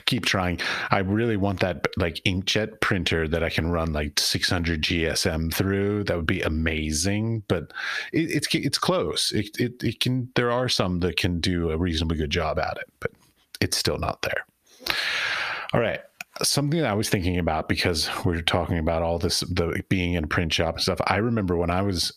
keep trying. I really want that like inkjet printer that I can run like 600 GSM through. That would be amazing, but it, it's, it's close. It, it, it can, there are some that can do a reasonably good job at it, but it's still not there. All right. Something that I was thinking about because we're talking about all this, the being in print shop and stuff. I remember when I was